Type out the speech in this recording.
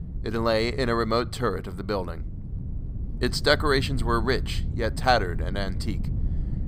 It lay in a remote turret of the building. Its decorations were rich, yet tattered and antique.